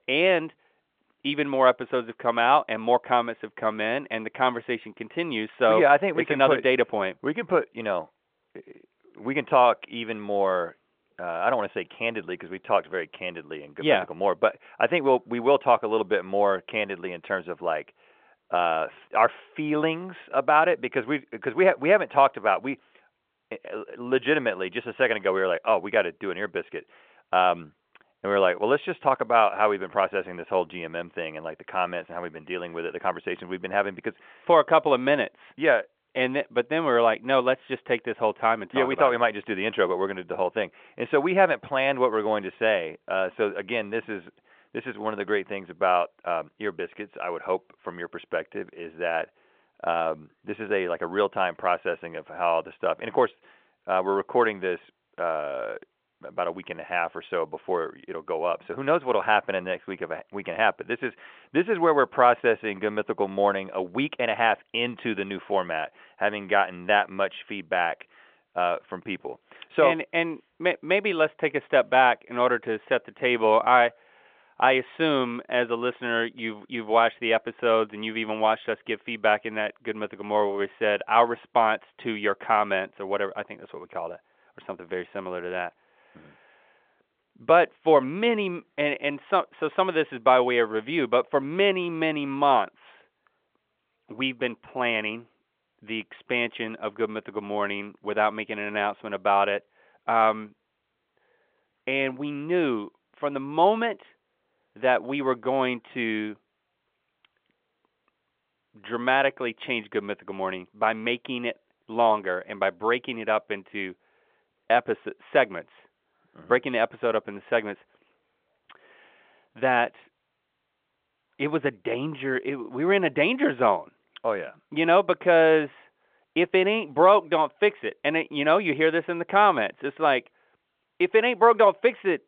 and even more episodes have come out, and more comments have come in, and the conversation continues. So, yeah, I think we it's another put, data point. We can put, you know, we can talk even more. Uh, I don't want to say candidly because we talked very candidly and good. medical yeah. More, but I think we'll we will talk a little bit more candidly in terms of like uh, th- our feelings about it because we because we, ha- we haven't talked about we uh, legitimately just a second ago we were like oh we got to do an ear biscuit. Um, and We were like, well, let's just talk about how we've been processing this whole GMM thing and like the comments and how we've been dealing with it. The conversations we've been having because for a couple of minutes, yeah. And th- but then we were like, no, let's just take this whole time and talk. about it. Yeah, we thought it. we might just do the intro, but we're going to do the whole thing. And so we haven't planned what we're going to say. Uh, so again, this is this is one of the great things about your um, biscuits. I would hope, from your perspective, is that um, this is a like a real time processing of how the stuff. And of course, uh, we're recording this. Uh, about a week and a half or so before it'll go up. So who knows what'll happen in the next week of a week and a half? But this is this is where we're processing Good Mythical Morning a week and a half into the new format, having gotten that much feedback uh, from people. So and, and maybe let's take a step back in order to set the table. I I assume as a listener, you've you've watched the episodes and you've even watched us give feedback in that Good Mythical Morning where we said our response to your comments or whatever. I think that's what we called it, or something very similar to that. Mm-hmm. But for many, and, and so, so some of this is by way of review, but for many, many months, we've been planning the expansion of Good Mythical Morning without making an announcement about it. Um, and we knew from the moment that we were going to dramatically change Good Mythical Morning by making it longer and by breaking it up into episode, segments. Mm-hmm. breaking the episode up into segments that it was a danger it, we were in a danger zone oh yeah you know because if it ain't broke don't fix it and it, you know you hear this in the comments it's like if it ain't broke don't fix it